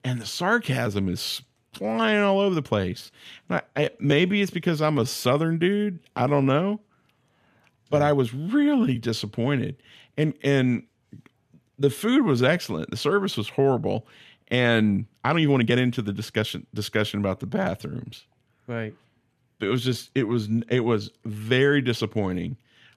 and the sarcasm is flying all over the place and I, I, maybe it's because I'm a southern dude I don't know but yeah. I was really disappointed and and the food was excellent the service was horrible and i don't even want to get into the discussion discussion about the bathrooms right but it was just it was it was very disappointing